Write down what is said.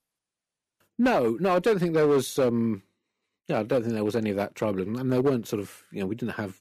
No, no, I don't think there was. Um, yeah, I don't think there was any of that tribalism, and there weren't sort of. You know, we didn't have